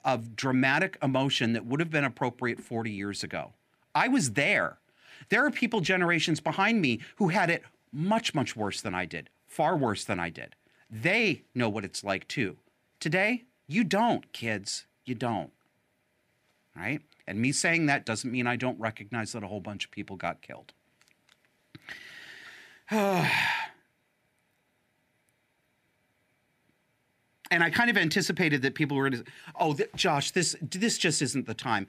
of dramatic emotion that would have been appropriate 40 years ago. i was there. there are people generations behind me who had it much, much worse than i did, far worse than i did. they know what it's like too. today, you don't, kids. you don't. right. and me saying that doesn't mean i don't recognize that a whole bunch of people got killed. and i kind of anticipated that people were going to oh the, josh this, this just isn't the time